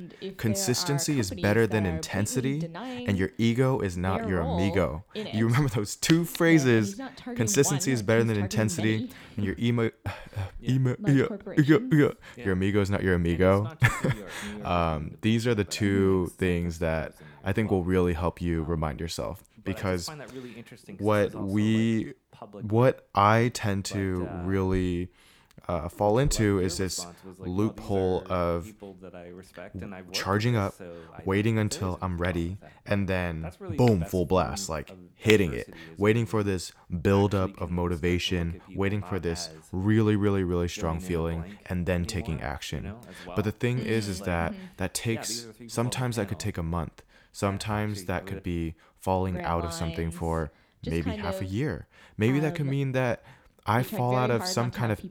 consistency is better than intensity and your ego is not your amigo you remember those two phrases consistency is better than intensity and your ego uh, emo- yeah, yeah, yeah. your amigo is not your amigo um, these are the two things that i think will really help you remind yourself because what we what i tend to really uh, fall into is this loophole of Charging up, waiting until I'm ready, and then boom, full blast, like hitting it, waiting for this buildup of motivation, waiting for this really, really, really strong feeling, and then taking action. But the thing is, is that that takes sometimes that could take a month. Sometimes that could be falling out of something for maybe half a year. Maybe that could mean that I fall out of some kind of